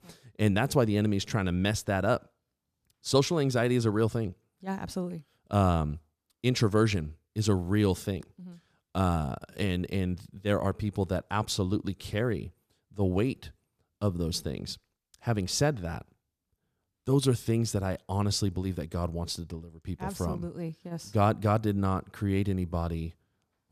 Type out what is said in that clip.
And that's why the enemy is trying to mess that up. Social anxiety is a real thing. Yeah, absolutely. Um, introversion is a real thing. Mm-hmm. Uh, and, and there are people that absolutely carry the weight of those things. Having said that, those are things that I honestly believe that God wants to deliver people Absolutely, from. Absolutely, yes. God, God did not create anybody